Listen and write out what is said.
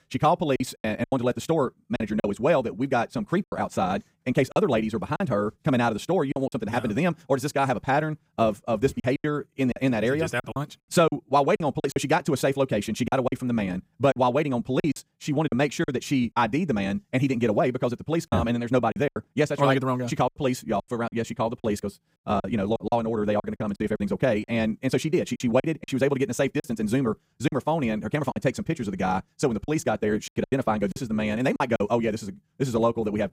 She called police and, and wanted to let the store manager know as well that we've got some creeper outside in case other ladies are behind her coming out of the store you don't want something to happen no. to them, or does this guy have a pattern of of this behavior in that in that area just out to lunch so while waiting on police so she got to a safe location. she got away from the man, but while waiting on police. She wanted to make sure that she ID'd the man and he didn't get away because if the police come uh, and then there's nobody there. Yes, that's or right. they get the wrong guy. She called the police, y'all, for around. Yes, she called the police because, uh, you know, law, law and order, they are going to come and see if everything's okay. And and so she did. She she waited and she was able to get in a safe distance and zoom her, zoom her phone in, her camera phone, and take some pictures of the guy. So when the police got there, she could identify and go, this is the man. And they might go, oh, yeah, this is a. This is a local that we have